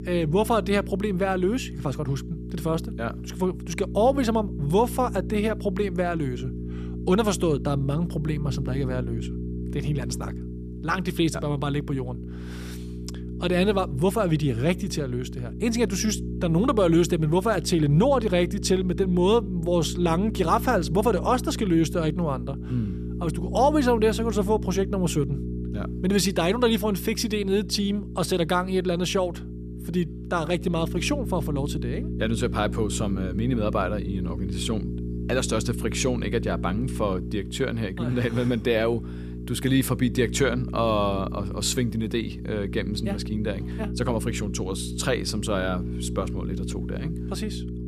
øh, hvorfor er det her problem værd at løse? Jeg kan faktisk godt huske den. Det er det første. Ja. Du, skal, få, du skal overbevise om, hvorfor er det her problem værd at løse? Underforstået, der er mange problemer, som der ikke er værd at løse. Det er en helt anden snak. Langt de fleste ja. bør man bare ligge på jorden. Og det andet var, hvorfor er vi de rigtige til at løse det her? En ting er, at du synes, der er nogen, der bør løse det, men hvorfor er Telenor de rigtige til med den måde, vores lange girafhals, hvorfor er det os, der skal løse det, og ikke nogen andre? Mm. Og hvis du kan overbevise om det, så kan du så få projekt nummer 17. Ja. Men det vil sige, der er ikke nogen, der lige får en fix idé nede i et team og sætter gang i et eller andet sjovt, fordi der er rigtig meget friktion for at få lov til det, ikke? Jeg er nødt til at pege på, som uh, mini-medarbejder i en organisation, største friktion, ikke at jeg er bange for direktøren her i Gyllendal, ja. men det er jo, du skal lige forbi direktøren og, og, og svinge din idé uh, gennem sådan en ja. maskine der, ikke? Ja. Så kommer friktion 2 og 3, som så er spørgsmål 1 og 2 der, ikke? Præcis.